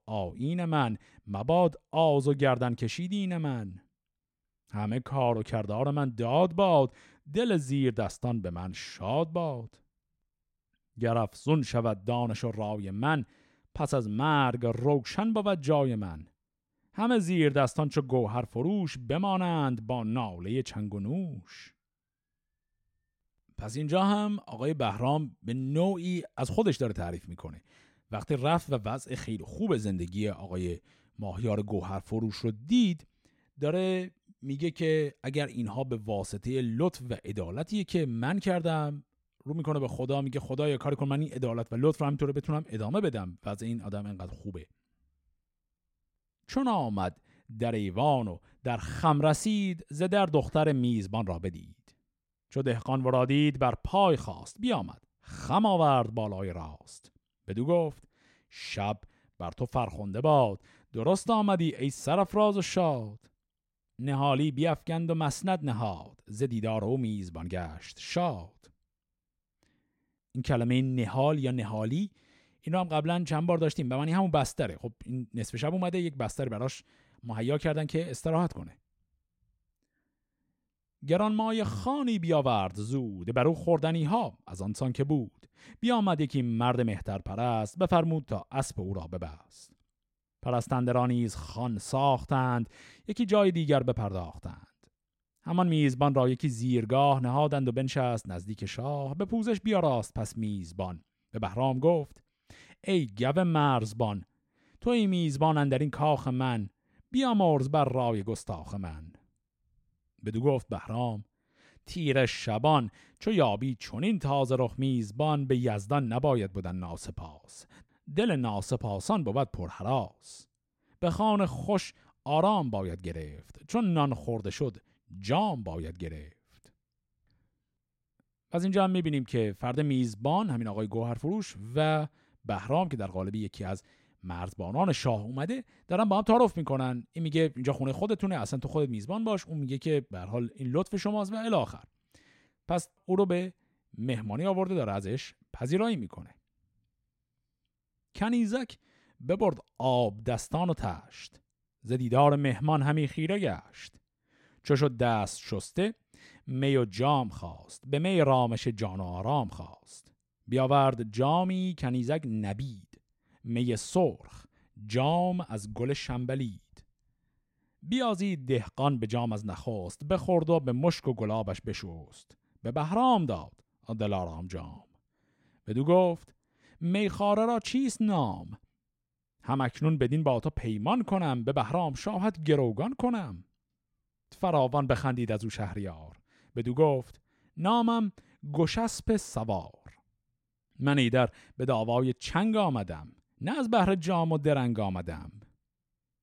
آین من مباد آز و گردن کشیدین من همه کار و کردار من داد باد دل زیر دستان به من شاد باد گر شود دانش و رای من پس از مرگ روشن بود جای من همه زیر دستان چو گوهر فروش بمانند با ناله چنگ و نوش پس اینجا هم آقای بهرام به نوعی از خودش داره تعریف میکنه وقتی رفت و وضع خیلی خوب زندگی آقای ماهیار گوهر فروش رو دید داره میگه که اگر اینها به واسطه لطف و عدالتیه که من کردم رو میکنه به خدا میگه خدایا کاری کن من این عدالت و لطف رو بتونم ادامه بدم و از این آدم انقدر خوبه چون آمد در ایوان و در خم رسید ز در دختر میزبان را بدید چون دهقان و را دید بر پای خواست بیامد خم آورد بالای راست بدو گفت شب بر تو فرخنده باد درست آمدی ای سرافراز و شاد نهالی بیافکند و مسند نهاد ز دیدار او میزبان گشت شاد این کلمه نهال یا نهالی این هم قبلا چند بار داشتیم به معنی همون بستره خب این نصف شب اومده یک بستر براش مهیا کردن که استراحت کنه گران مای خانی بیاورد زود بر او خوردنی ها از آنسان که بود بیامد یکی مرد مهتر پرست بفرمود تا اسب او را ببست پرستنده را نیز خان ساختند یکی جای دیگر بپرداختند همان میزبان را یکی زیرگاه نهادند و بنشست نزدیک شاه به پوزش بیاراست، پس میزبان به بهرام گفت ای گو مرزبان تو ای میزبان در این کاخ من بیا مرز بر رای گستاخ من بدو گفت بهرام تیر شبان چو یابی چونین تازه رخ میزبان به یزدان نباید بودن ناسپاس دل ناسپاسان بود پرحراس به خانه خوش آرام باید گرفت چون نان خورده شد جام باید گرفت از اینجا هم میبینیم که فرد میزبان همین آقای گوهرفروش و بهرام که در قالب یکی از مرزبانان شاه اومده دارن با هم تعارف میکنن این میگه اینجا خونه خودتونه اصلا تو خود میزبان باش اون میگه که به حال این لطف شماست و الی پس او رو به مهمانی آورده داره ازش پذیرایی میکنه کنیزک ببرد آب دستان و تشت زدیدار مهمان همی خیره گشت چوشو دست شسته می و جام خواست به می رامش جان و آرام خواست بیاورد جامی کنیزک نبید می سرخ جام از گل شنبلید بیازی دهقان به جام از نخست بخورد و به مشک و گلابش بشوست به بهرام داد دلارام جام بدو گفت میخاره را چیست نام هم اکنون بدین با تو پیمان کنم به بهرام شاهد گروگان کنم فراوان بخندید از او شهریار بدو گفت نامم گشسپ سوار من ایدر به داوای چنگ آمدم نه از بهر جام و درنگ آمدم